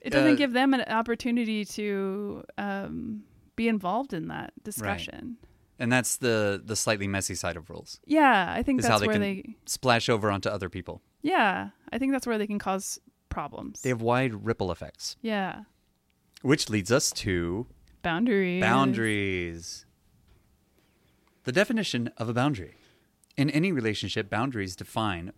it doesn't give them an opportunity to um, be involved in that discussion. Right. And that's the, the slightly messy side of rules. Yeah. I think is that's how they where can they splash over onto other people. Yeah. I think that's where they can cause problems. They have wide ripple effects. Yeah. Which leads us to boundaries. Boundaries. The definition of a boundary. In any relationship, boundaries define